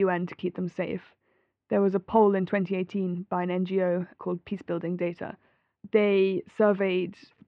un to keep them safe there was a poll in 2018 by an ngo called peacebuilding data they surveyed